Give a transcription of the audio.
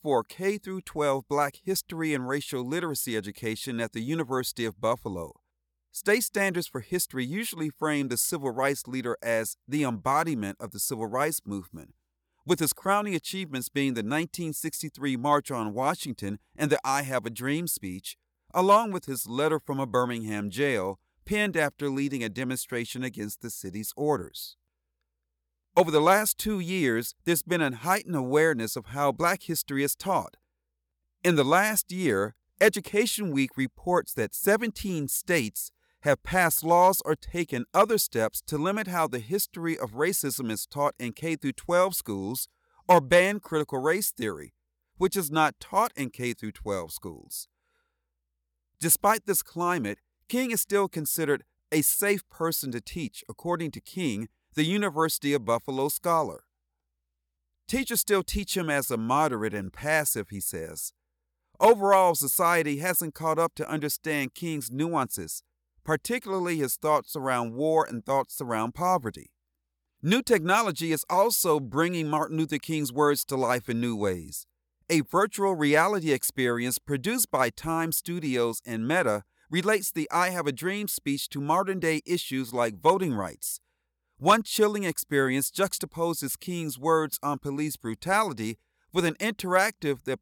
K 12 Black History and Racial Literacy Education at the University of Buffalo. State Standards for History usually frame the civil rights leader as the embodiment of the civil rights movement, with his crowning achievements being the 1963 March on Washington and the I Have a Dream speech, along with his letter from a Birmingham jail penned after leading a demonstration against the city's orders. Over the last two years, there's been a heightened awareness of how black history is taught. In the last year, Education Week reports that 17 states have passed laws or taken other steps to limit how the history of racism is taught in K 12 schools or ban critical race theory, which is not taught in K 12 schools. Despite this climate, King is still considered a safe person to teach, according to King. The University of Buffalo scholar. Teachers still teach him as a moderate and passive, he says. Overall, society hasn't caught up to understand King's nuances, particularly his thoughts around war and thoughts around poverty. New technology is also bringing Martin Luther King's words to life in new ways. A virtual reality experience produced by Time Studios and Meta relates the I Have a Dream speech to modern day issues like voting rights. One chilling experience juxtaposes King's words on police brutality with an interactive that